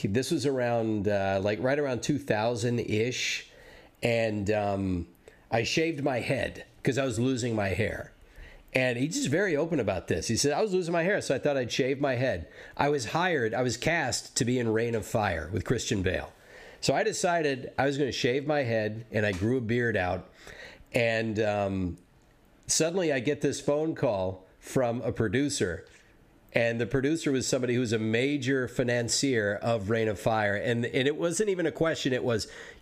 This was around uh, like right around 2000 ish. And um, I shaved my head because I was losing my hair. And he's just very open about this. He said, I was losing my hair. So I thought I'd shave my head. I was hired, I was cast to be in Reign of Fire with Christian Bale. So, I decided I was going to shave my head and I grew a beard out. And um, suddenly, I get this phone call from a producer. And the producer was somebody who was a major financier of Rain of Fire. And, and it wasn't even a question. It was,